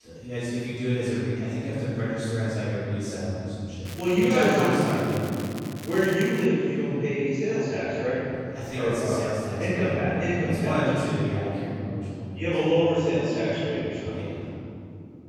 as if you do it as a re I think you have to register as like a reseller or some shit well you which guys I want to start pay- doing where you live you don't pay sales tax right I think or, it's a uh, sales tax income and fa- tax. Income it's tax one tax of the two something. yeah I can't remember which one you is, have but... a lower sales tax rate or something yeah like